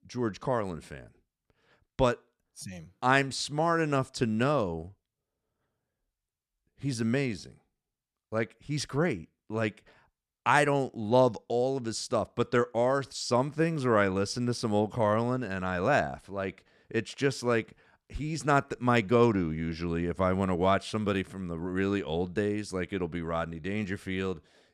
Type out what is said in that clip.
George Carlin fan but same I'm smart enough to know he's amazing like he's great like I don't love all of his stuff but there are some things where I listen to some old Carlin and I laugh like it's just like he's not my go-to usually if i want to watch somebody from the really old days like it'll be rodney dangerfield